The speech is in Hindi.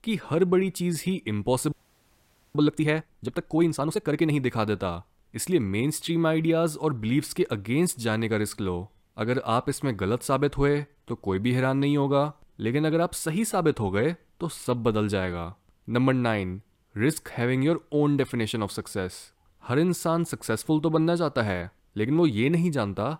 कि हर बड़ी चीज ही इम्पॉसिबल लगती है जब तक कोई इंसान उसे करके नहीं दिखा देता इसलिए मेन स्ट्रीम आइडियाज और बिलीव्स के अगेंस्ट जाने का रिस्क लो अगर आप इसमें गलत साबित हुए तो कोई भी हैरान नहीं होगा लेकिन अगर आप सही साबित हो गए तो सब बदल जाएगा number nine risk having your own definition of success हर इंसान सक्सेसफुल तो बनना चाहता है लेकिन वो ये नहीं जानता